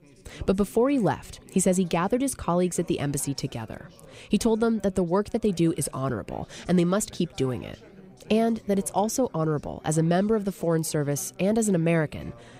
But before he left, he says he gathered his colleagues at the embassy together. He told them that the work that they do is honorable and they must keep doing it. And that it's also honorable as a member of the Foreign Service and as an American